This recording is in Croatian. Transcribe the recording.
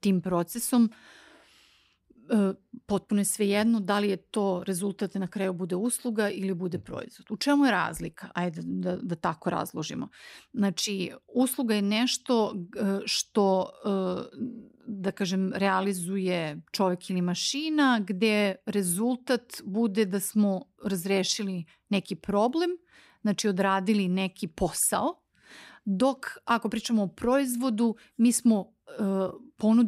tim procesom, potpuno je sve jedno, da li je to rezultat na kraju bude usluga ili bude proizvod. U čemu je razlika? Ajde da, da, da, tako razložimo. Znači, usluga je nešto što, da kažem, realizuje čovjek ili mašina, gde rezultat bude da smo razrešili neki problem, znači odradili neki posao, dok ako pričamo o proizvodu, mi smo